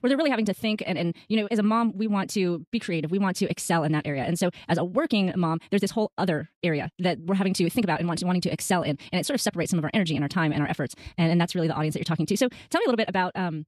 Where they're really having to think and and you know as a mom we want to be creative. We want to excel in that Area and so, as a working mom, there's this whole other area that we're having to think about and want to, wanting to excel in, and it sort of separates some of our energy and our time and our efforts, and and that's really the audience that you're talking to. So, tell me a little bit about um,